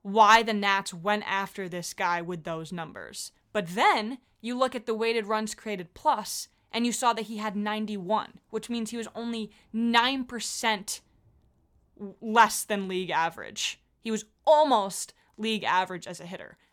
why the Nats went after this guy with those numbers. But then you look at the weighted runs created plus, and you saw that he had 91, which means he was only 9% less than league average. He was almost league average as a hitter.